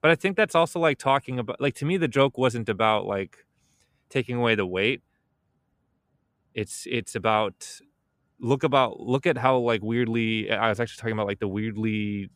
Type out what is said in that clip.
but i think that's also like talking about like to me the joke wasn't about like taking away the weight it's it's about look about look at how like weirdly i was actually talking about like the weirdly